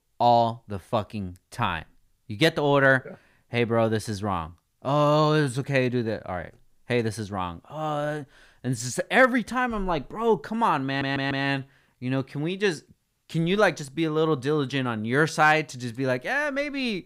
all the fucking time. You get the order, yeah. hey bro, this is wrong. Oh, it's okay to do that. All right, hey, this is wrong. Uh, oh. and it's just, every time I'm like, bro, come on, man. You know, can we just can you like just be a little diligent on your side to just be like, yeah, maybe